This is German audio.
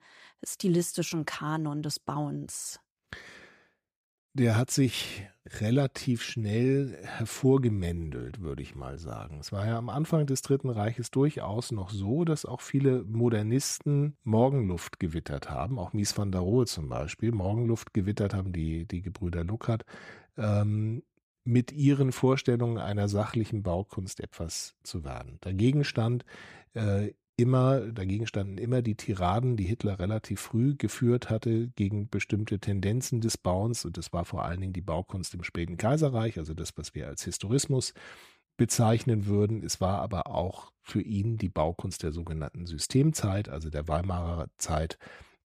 stilistischen Kanon des Bauens? Der hat sich. Relativ schnell hervorgemändelt, würde ich mal sagen. Es war ja am Anfang des Dritten Reiches durchaus noch so, dass auch viele Modernisten Morgenluft gewittert haben. Auch Mies van der Rohe zum Beispiel, Morgenluft gewittert haben, die, die Gebrüder Lukat, ähm, mit ihren Vorstellungen einer sachlichen Baukunst etwas zu werden. Dagegen stand, äh, Immer, dagegen standen immer die Tiraden, die Hitler relativ früh geführt hatte gegen bestimmte Tendenzen des Bauens. Und das war vor allen Dingen die Baukunst im späten Kaiserreich, also das, was wir als Historismus bezeichnen würden. Es war aber auch für ihn die Baukunst der sogenannten Systemzeit, also der Weimarer Zeit,